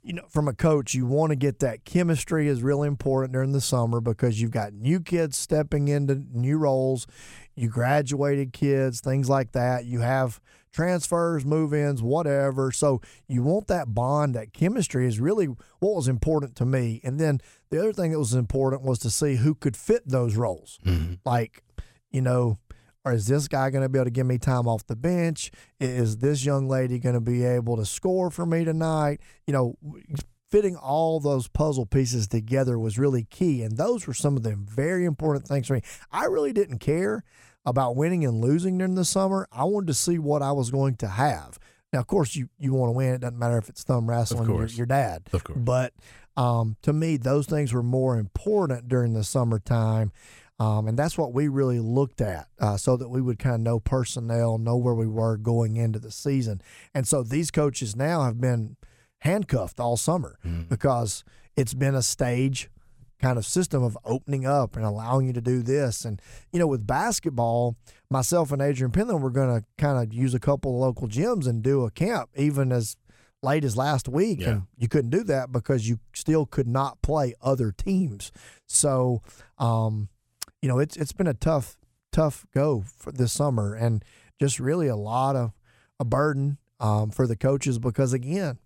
You know, from a coach, you want to get that chemistry is really important during the summer because you've got new kids stepping into new roles, you graduated kids, things like that. You have transfers, move ins, whatever. So you want that bond, that chemistry is really what was important to me. And then the other thing that was important was to see who could fit those roles. Mm-hmm. Like, you know, or is this guy going to be able to give me time off the bench is this young lady going to be able to score for me tonight you know fitting all those puzzle pieces together was really key and those were some of the very important things for me i really didn't care about winning and losing during the summer i wanted to see what i was going to have now of course you, you want to win it doesn't matter if it's thumb wrestling of course. or your, your dad of course. but um, to me those things were more important during the summertime um, and that's what we really looked at uh, so that we would kind of know personnel, know where we were going into the season. And so these coaches now have been handcuffed all summer mm-hmm. because it's been a stage kind of system of opening up and allowing you to do this. And, you know, with basketball, myself and Adrian Penland were going to kind of use a couple of local gyms and do a camp even as late as last week. Yeah. And you couldn't do that because you still could not play other teams. So, um, you know it's it's been a tough tough go for this summer and just really a lot of a burden um for the coaches because again